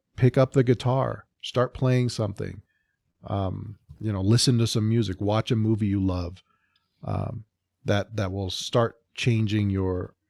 pick up the guitar start playing something um, you know listen to some music watch a movie you love um, that that will start changing your